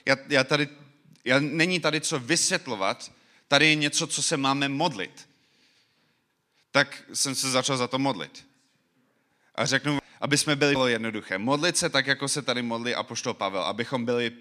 já, já tady, já není tady co vysvětlovat, tady je něco, co se máme modlit tak jsem se začal za to modlit. A řeknu, aby jsme byli jednoduché. Modlit se tak, jako se tady modlí Apoštol Pavel. Abychom byli